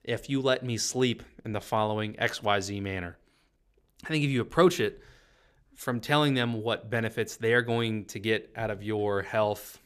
if you let me sleep in the following XYZ manner. I think if you approach it from telling them what benefits they're going to get out of your health